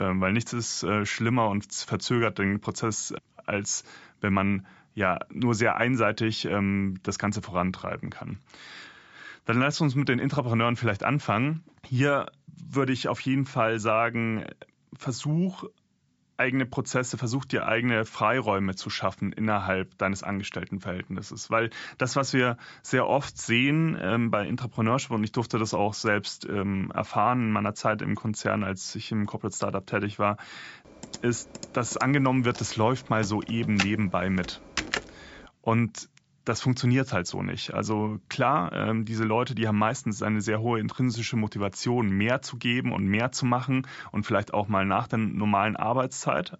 äh, weil nichts ist äh, schlimmer und verzögert den Prozess als wenn man ja nur sehr einseitig ähm, das Ganze vorantreiben kann. Dann lasst uns mit den Intrapreneuren vielleicht anfangen. Hier würde ich auf jeden Fall sagen, versuch eigene Prozesse, versucht dir eigene Freiräume zu schaffen innerhalb deines Angestelltenverhältnisses. Weil das, was wir sehr oft sehen ähm, bei Intrapreneurship, und ich durfte das auch selbst ähm, erfahren in meiner Zeit im Konzern, als ich im Corporate Startup tätig war, ist, dass es angenommen wird, das läuft mal so eben nebenbei mit und das funktioniert halt so nicht. Also klar, diese Leute, die haben meistens eine sehr hohe intrinsische Motivation, mehr zu geben und mehr zu machen und vielleicht auch mal nach der normalen Arbeitszeit.